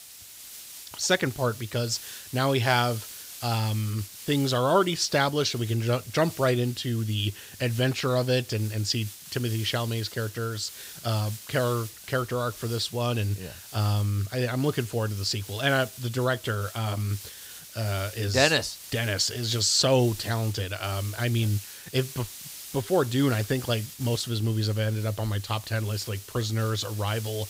second part because now we have um things are already established and we can ju- jump right into the adventure of it and and see timothy Chalamet's characters uh car- character arc for this one and yeah. um I, i'm looking forward to the sequel and uh, the director um uh is dennis dennis is just so talented um i mean if be- before dune i think like most of his movies have ended up on my top 10 list like prisoners arrival